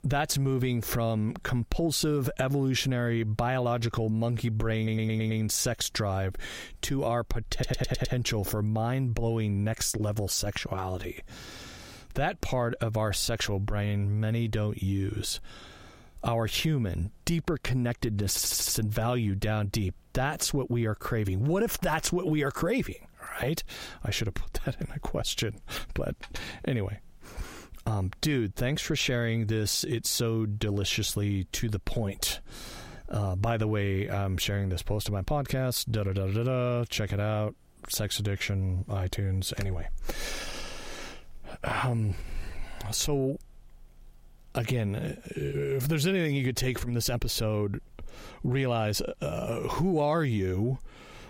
that's moving from compulsive evolutionary biological monkey brain sex drive to our potential for mind blowing next level sexuality. That part of our sexual brain, many don't use. Our human deeper connectedness and value down deep. That's what we are craving. What if that's what we are craving? Right? I should have put that in a question, but anyway. Um, dude, thanks for sharing this. It's so deliciously to the point. Uh, by the way, I'm sharing this post of my podcast da da da da. da, da. check it out. Sex addiction, iTunes anyway. Um, so again, if there's anything you could take from this episode, realize uh, who are you?